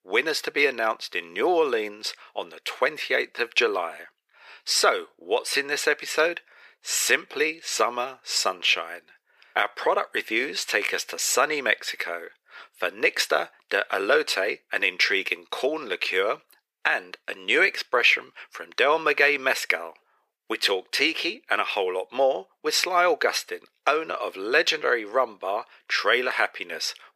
Winners to be announced in New Orleans on the 28th of July. So, what's in this episode? Simply Summer Sunshine. Our product reviews take us to sunny Mexico for Nixta de Alote, an intriguing corn liqueur. And a new expression from Del magay Mescal. We talk tiki and a whole lot more with Sly Augustin, owner of legendary rum bar Trailer Happiness,